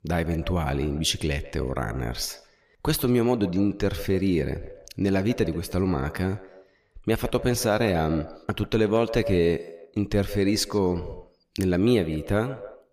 da eventuali biciclette o runners. Questo mio modo di interferire nella vita di questa lumaca mi ha fatto pensare a, a tutte le volte che interferisco nella mia vita